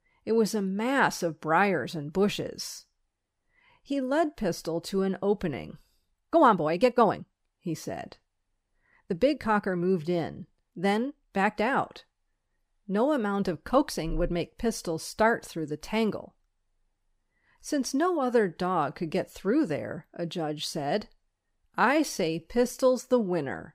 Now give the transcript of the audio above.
It was a mass of briars and bushes. He led Pistol to an opening. Go on, boy, get going, he said. The big cocker moved in, then backed out. No amount of coaxing would make Pistol start through the tangle. Since no other dog could get through there, a judge said, I say Pistol's the winner.